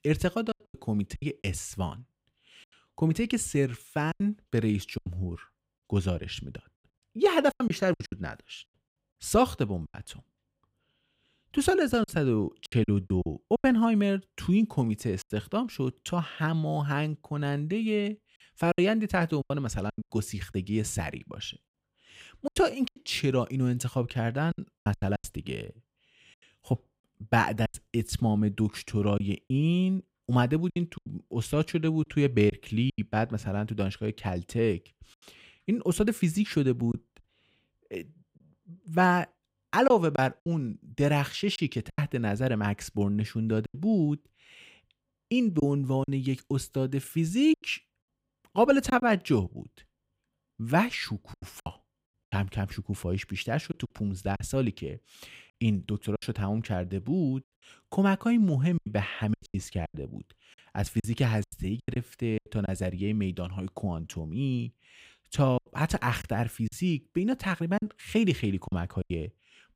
ارتقا داد به کمیته اسوان. کمیته که صرفا به رئیس جمهور گزارش میداد. یه هدفم بیشتر وجود نداشت. ساخت بمب اتم. تو سال 1942 اوپنهایمر تو این کمیته استخدام شد تا هماهنگ کننده فرایندی تحت عنوان مثلا گسیختگی سریع باشه مونتا اینکه چرا اینو انتخاب کردن مسئله است دیگه خب بعد از اتمام دکترای این اومده بود این تو استاد شده بود توی برکلی بعد مثلا تو دانشگاه کلتک این استاد فیزیک شده بود و علاوه بر اون درخششی که تحت نظر مکس نشون داده بود این به عنوان یک استاد فیزیک قابل توجه بود و شکوفا کم کم شکوفایش بیشتر شد تو 15 سالی که این دکتراش رو تموم کرده بود کمک های مهمی به همه چیز کرده بود از فیزیک هستهی گرفته تا نظریه میدان های کوانتومی تا حتی اختر فیزیک به اینا تقریبا خیلی خیلی کمک